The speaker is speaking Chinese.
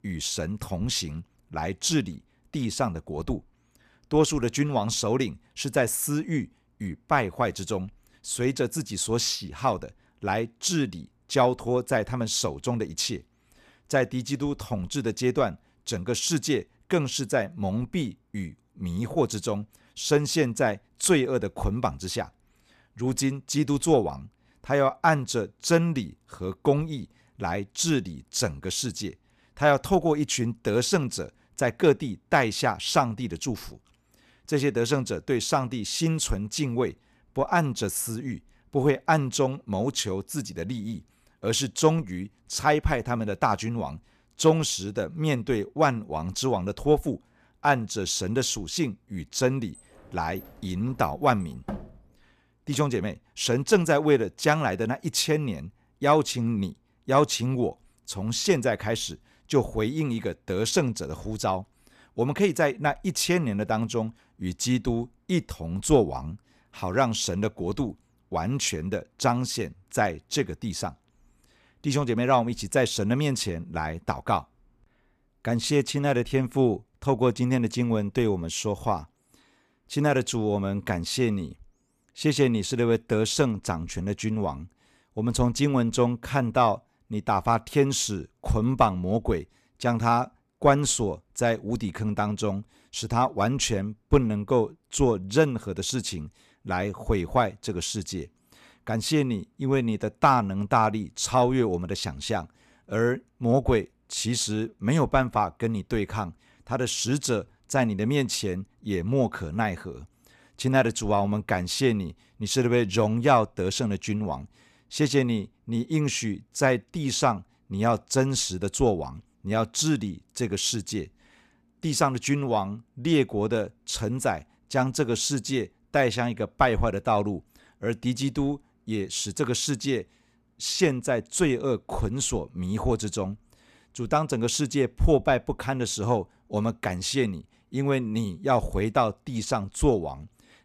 与神同行来治理地上的国度。多数的君王首领是在私欲与败坏之中，随着自己所喜好的来治理交托在他们手中的一切。在敌基督统治的阶段，整个世界更是在蒙蔽与迷惑之中，深陷在罪恶的捆绑之下。如今基督作王，他要按着真理和公义来治理整个世界。他要透过一群得胜者，在各地带下上帝的祝福。这些得胜者对上帝心存敬畏，不按着私欲，不会暗中谋求自己的利益。而是忠于差派他们的大君王，忠实的面对万王之王的托付，按着神的属性与真理来引导万民。弟兄姐妹，神正在为了将来的那一千年，邀请你，邀请我，从现在开始就回应一个得胜者的呼召。我们可以在那一千年的当中，与基督一同作王，好让神的国度完全的彰显在这个地上。弟兄姐妹，让我们一起在神的面前来祷告，感谢亲爱的天父，透过今天的经文对我们说话。亲爱的主，我们感谢你，谢谢你是那位得胜掌权的君王。我们从经文中看到你打发天使捆绑魔鬼，将他关锁在无底坑当中，使他完全不能够做任何的事情来毁坏这个世界。感谢你，因为你的大能大力超越我们的想象，而魔鬼其实没有办法跟你对抗，他的使者在你的面前也莫可奈何。亲爱的主啊，我们感谢你，你是那位荣耀得胜的君王。谢谢你，你应许在地上你要真实的作王，你要治理这个世界。地上的君王、列国的臣宰，将这个世界带向一个败坏的道路，而敌基督。也使这个世界陷在罪恶捆锁、迷惑之中。主，当整个世界破败不堪的时候，我们感谢你，因为你要回到地上做王